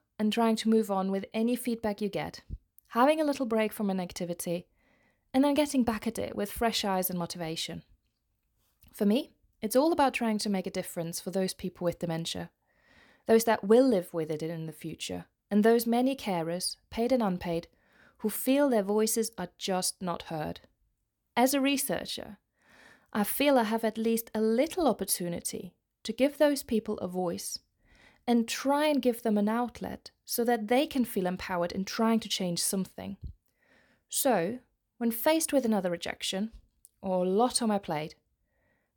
and trying to move on with any feedback you get having a little break from an activity and then getting back at it with fresh eyes and motivation. For me, it's all about trying to make a difference for those people with dementia, those that will live with it in the future, and those many carers, paid and unpaid, who feel their voices are just not heard. As a researcher, I feel I have at least a little opportunity to give those people a voice and try and give them an outlet so that they can feel empowered in trying to change something. So, when faced with another rejection or a lot on my plate,